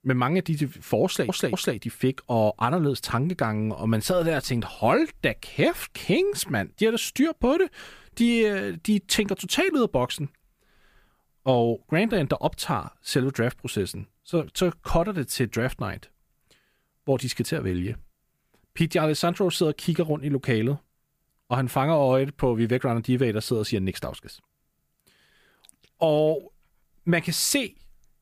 med mange af de forslag, de fik, og anderledes tankegangen, og man sad der og tænkte, hold da kæft, Kings, mand, de har da styr på det. De, de tænker totalt ud af boksen. Og Grand End, der optager selve draftprocessen, så, så cutter det til draft night, hvor de skal til at vælge. Pete Alessandro sidder og kigger rundt i lokalet, og han fanger øjet på Vivek de Diva, der sidder og siger, Nick Stavskes. Og man kan se,